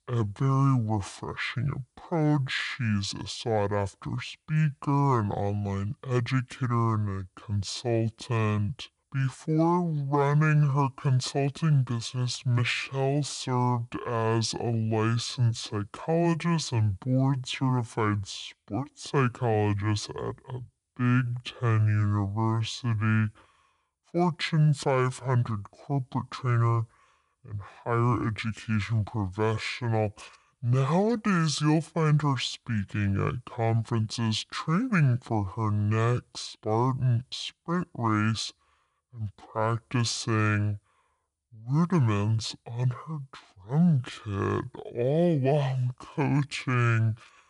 a very refreshing approach. She's a sought after speaker, an online educator, and a consultant. Before running her consulting business, Michelle served as a licensed psychologist and board certified sports psychologist at a Big Ten University, Fortune 500 corporate trainer, and higher education professional. Nowadays, you'll find her speaking at conferences, training for her next Spartan sprint race, and practicing rudiments on her drum kit, all while coaching